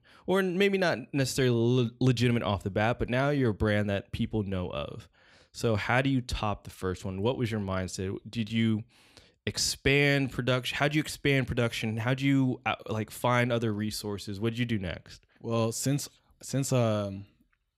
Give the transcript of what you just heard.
or maybe not necessarily le- legitimate off the bat but now you're a brand that people know of so how do you top the first one? What was your mindset? Did you expand production? How do you expand production? How do you like find other resources? What did you do next? Well, since since um